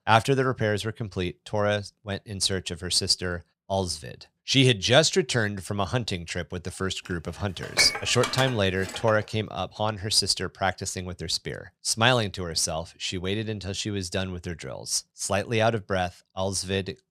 After the repairs were complete, Tora went in search of her sister, Alsvid. She had just returned from a hunting trip with the first group of hunters. A short time later, Tora came up upon her sister practicing with her spear. Smiling to herself, she waited until she was done with her drills. Slightly out of breath, Alsvid